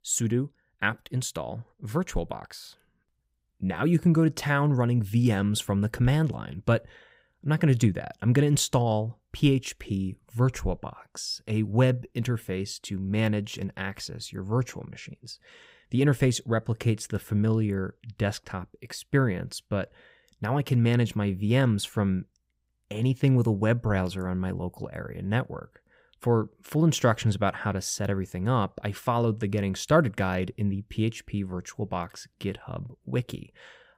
sudo apt install VirtualBox. Now you can go to town running VMs from the command line, but I'm not going to do that. I'm going to install PHP VirtualBox, a web interface to manage and access your virtual machines. The interface replicates the familiar desktop experience, but now I can manage my VMs from anything with a web browser on my local area network. For full instructions about how to set everything up, I followed the Getting Started guide in the PHP VirtualBox GitHub wiki.